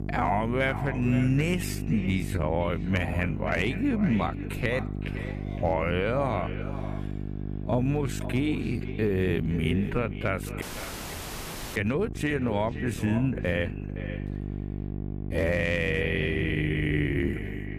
er i hvert fald næsten lige så høj, men han var ikke markant højere. Og måske øh, mindre. Der skal noget til at nå op ved siden af. Af,